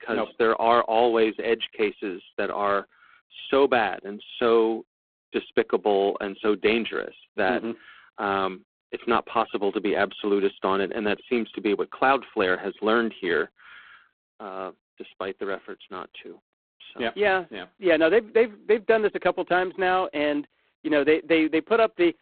nope. there are always edge cases that are so bad and so despicable and so dangerous that mm-hmm. um, it's not possible to be absolutist on it. And that seems to be what Cloudflare has learned here, uh, despite their efforts not to. So, yeah, yeah. Yeah. Yeah, no they've they've they've done this a couple of times now and you know they they they put up the